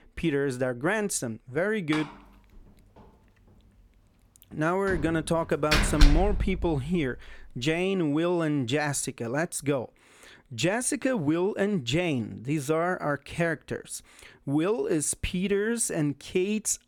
Peter is their grandson. Very good. Now we're going to talk about some more people here Jane, Will, and Jessica. Let's go. Jessica, Will, and Jane. These are our characters. Will is Peter's and Kate's